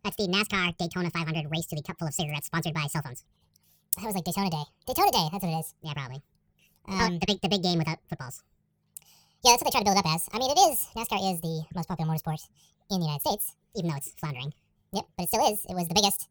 that's the NASCAR Daytona 500 race to the cup full of cigarettes sponsored by cell phones. That was like Daytona Day. Daytona Day, that's what it is. Yeah, probably. Um, probably the big the big game without footballs. Yeah, that's what they try to build it up as. I mean, it is NASCAR is the most popular motorsport in the united states even though it's floundering yep but it still is it was the biggest